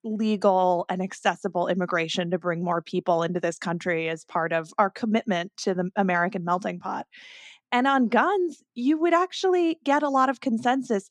legal and accessible immigration to bring more people into this country as part of our commitment to the American melting pot. And on guns, you would actually get a lot of consensus